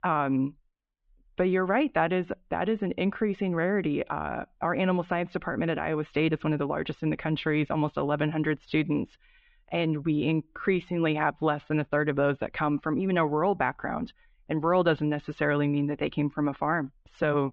Um but you're right, that is, that is an increasing rarity. Uh, our animal science department at Iowa State is one of the largest in the country, almost 1,100 students. And we increasingly have less than a third of those that come from even a rural background. And rural doesn't necessarily mean that they came from a farm. So,